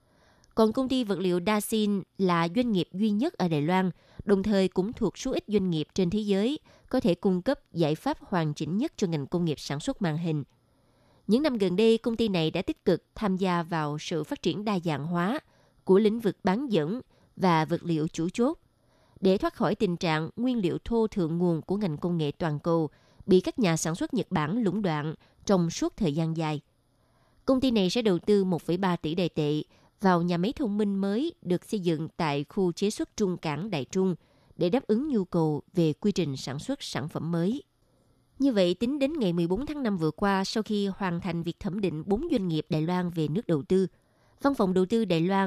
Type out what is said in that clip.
còn công ty vật liệu Dacin là doanh nghiệp duy nhất ở Đài Loan, đồng thời cũng thuộc số ít doanh nghiệp trên thế giới có thể cung cấp giải pháp hoàn chỉnh nhất cho ngành công nghiệp sản xuất màn hình. Những năm gần đây, công ty này đã tích cực tham gia vào sự phát triển đa dạng hóa của lĩnh vực bán dẫn và vật liệu chủ chốt để thoát khỏi tình trạng nguyên liệu thô thượng nguồn của ngành công nghệ toàn cầu bị các nhà sản xuất Nhật Bản lũng đoạn trong suốt thời gian dài. Công ty này sẽ đầu tư 1,3 tỷ đề tệ vào nhà máy thông minh mới được xây dựng tại khu chế xuất Trung Cảng Đại Trung để đáp ứng nhu cầu về quy trình sản xuất sản phẩm mới. Như vậy tính đến ngày 14 tháng 5 vừa qua, sau khi hoàn thành việc thẩm định 4 doanh nghiệp Đài Loan về nước đầu tư, Văn phòng, phòng Đầu tư Đài